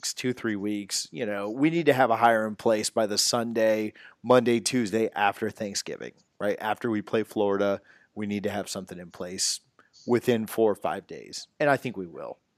two, three weeks, you know, we need to have a hire in place by the Sunday, Monday, Tuesday after Thanksgiving, right? After we play Florida, we need to have something in place within four or five days. And I think we will